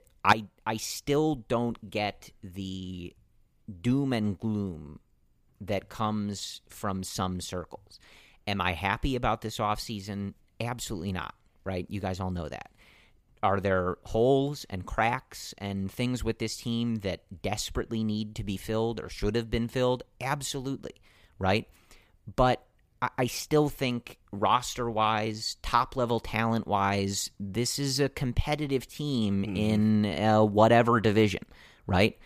i i still don't get the doom and gloom that comes from some circles am i happy about this off season absolutely not right you guys all know that are there holes and cracks and things with this team that desperately need to be filled or should have been filled? Absolutely. Right. But I still think, roster wise, top level talent wise, this is a competitive team in uh, whatever division. Right.